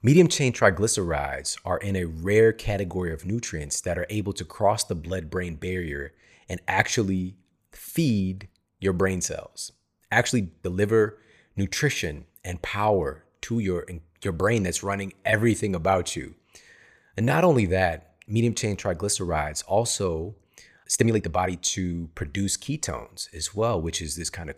medium chain triglycerides are in a rare category of nutrients that are able to cross the blood brain barrier and actually feed your brain cells, actually deliver nutrition and power to your, your brain that's running everything about you. And not only that, medium chain triglycerides also stimulate the body to produce ketones as well, which is this kind of